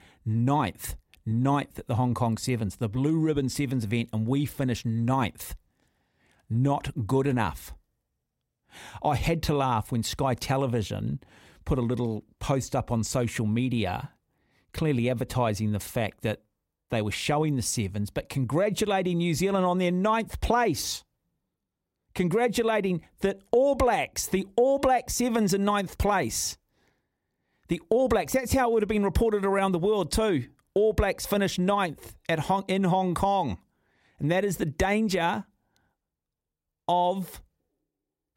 ninth? ninth at the hong kong sevens, the blue ribbon sevens event, and we finished ninth. not good enough. I had to laugh when Sky Television put a little post up on social media, clearly advertising the fact that they were showing the sevens, but congratulating New Zealand on their ninth place. Congratulating the All Blacks, the All Black sevens in ninth place. The All Blacks. That's how it would have been reported around the world, too. All Blacks finished ninth at Hong, in Hong Kong. And that is the danger of.